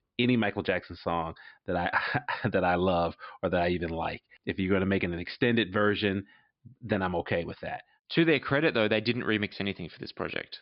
any Michael Jackson song that I that I love or that I even like. If you're going to make an extended version, then I'm okay with that. To their credit, though, they didn't remix anything for this project.